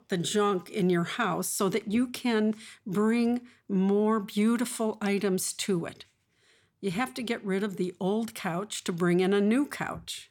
the junk in your house so that you can bring more beautiful items to it. You have to get rid of the old couch to bring in a new couch.